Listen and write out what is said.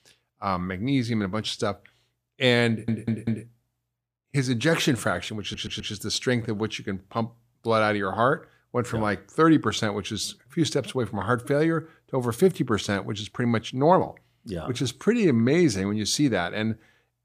um, magnesium and a bunch of stuff. And his ejection fraction, which is the strength of which you can pump. Blood out of your heart went from yeah. like thirty percent, which is a few steps away from a heart failure, to over fifty percent, which is pretty much normal. Yeah, which is pretty amazing when you see that. And